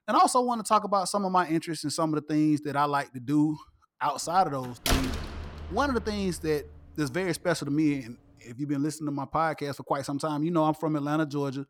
And I also want to talk about some of my interests and some of the things that I like to do outside of those things. One of the things that is very special to me and if you've been listening to my podcast for quite some time, you know I'm from Atlanta, Georgia,